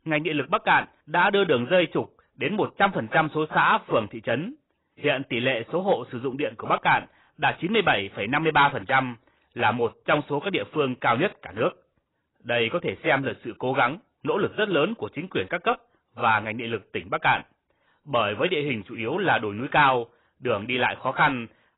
ngành điện lực Bắc Cạn đã đưa đường dây trục đến 100% số xã phường thị trấn hiện tỷ lệ số hộ sử dụng điện của Bắc Cạn đạt 97,53%, là một trong số các địa phương cao nhất cả nước. Đây có thể xem là sự cố gắng, nỗ lực rất lớn của chính quyền các cấp và ngành địa lực tỉnh Bắc Cạn. Bởi với địa hình chủ yếu là đồi núi cao, đường đi lại khó khăn,